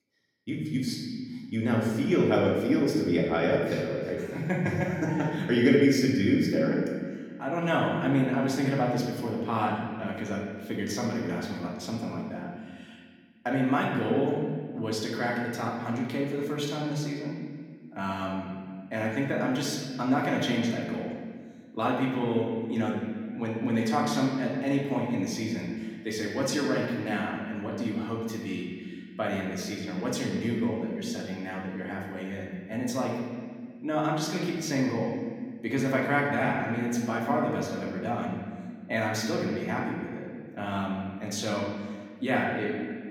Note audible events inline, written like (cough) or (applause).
you've you've you now feel how it feels to be high up there. Like are you, (laughs) you going to be seduced, Eric? I don't know. I mean, I was thinking about this before the pod because uh, I figured somebody would ask me something like that. I mean, my goal was to crack the top 100K for the first time this season. Um, and I think that I'm just, I'm not going to change that goal. A lot of people, you know, when, when they talk some, at any point in the season, they say, What's your rank now? And what do you hope to be by the end of the season? Or what's your new goal that you're setting now that you're halfway in? And it's like, No, I'm just going to keep the same goal because if I crack that I mean it's by far the best I've ever done, and I'm still gonna be happy with it um and so yeah it,